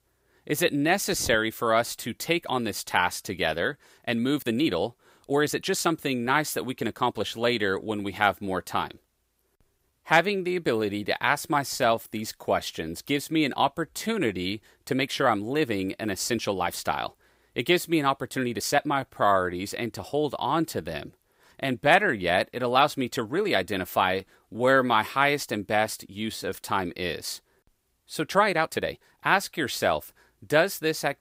Is it necessary for us to take on this task together and move the needle or is it just something nice that we can accomplish later when we have more time? Having the ability to ask myself these questions gives me an opportunity to make sure I'm living an essential lifestyle. It gives me an opportunity to set my priorities and to hold on to them. And better yet, it allows me to really identify where my highest and best use of time is. So try it out today. Ask yourself Does this